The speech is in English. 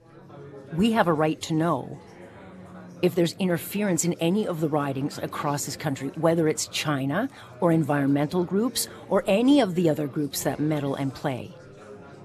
We have a right to know. If there's interference in any of the ridings across this country, whether it's China or environmental groups or any of the other groups that meddle and play,